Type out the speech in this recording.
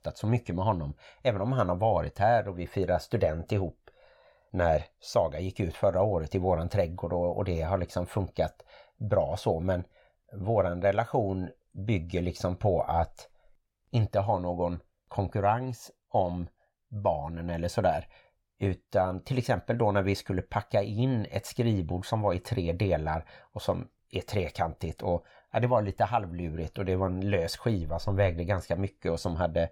så mycket med honom. Även om han har varit här och vi firar student ihop när Saga gick ut förra året i våran trädgård och, och det har liksom funkat bra så men våran relation bygger liksom på att inte ha någon konkurrens om barnen eller sådär Utan till exempel då när vi skulle packa in ett skrivbord som var i tre delar och som är trekantigt och ja, det var lite halvlurigt och det var en lös skiva som vägde ganska mycket och som hade